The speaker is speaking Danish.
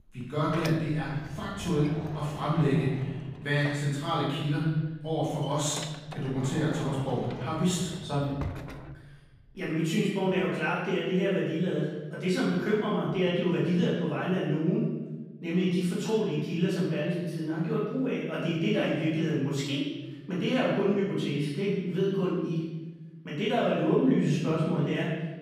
vi gør der, det er faktuelt at fremlægge, hvad centrale kilder over for os kan dokumentere, at Thomas Borgen har vidst. Jamen, mit synspunkt er jo klart, at det er det her værdiladet, Og det, som bekymrer mig, det er, at det er jo værdiladet på vegne af nogen. Nemlig de fortrolige kilder, som Tiden har gjort brug af. Og det er det, der er i virkeligheden måske. Men det her er jo kun en hypotese. Det ved kun I. Men det, der er det åbenlyse spørgsmål, det er,